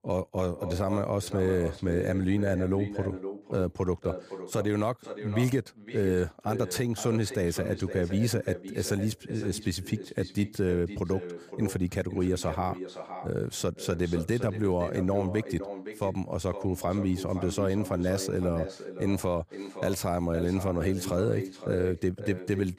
og, og, og, det samme også med, med amylin Produkter. Så det er jo nok, hvilket øh, andre ting, sundhedsdata, at du kan vise, at så altså lige sp- specifikt, at dit øh, produkt inden for de kategorier, så har. Øh, så, så det er vel det, der bliver enormt vigtigt for dem, at så kunne fremvise, om det så er inden for NAS, eller inden for Alzheimer, eller inden for noget helt tredje, ikke? Øh, det er det, det vil,